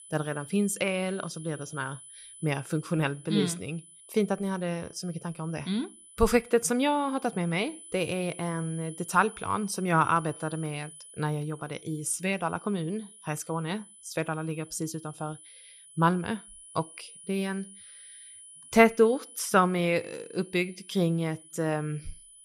där det redan finns el och så blir det sån här mer funktionell belysning. Mm. Fint att ni hade så mycket tankar om det. Mm. Projektet som jag har tagit med mig det är en detaljplan som jag arbetade med när jag jobbade i Svedala kommun här i Skåne. Svedala ligger precis utanför Malmö och det är en tätort som är uppbyggd kring ett, ett,